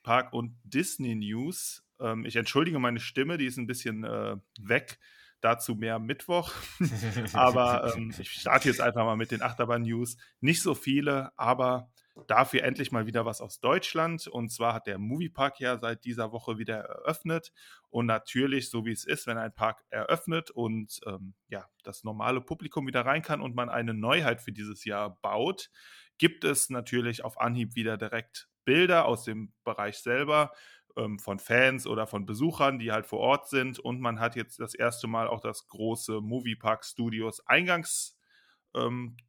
park und disney news ich entschuldige meine stimme die ist ein bisschen weg dazu mehr Mittwoch. aber ähm, ich starte jetzt einfach mal mit den Achterbahn-News. Nicht so viele, aber dafür endlich mal wieder was aus Deutschland. Und zwar hat der Moviepark ja seit dieser Woche wieder eröffnet. Und natürlich, so wie es ist, wenn ein Park eröffnet und ähm, ja, das normale Publikum wieder rein kann und man eine Neuheit für dieses Jahr baut, gibt es natürlich auf Anhieb wieder direkt Bilder aus dem Bereich selber. Von Fans oder von Besuchern, die halt vor Ort sind und man hat jetzt das erste Mal auch das große Movie Park-Studios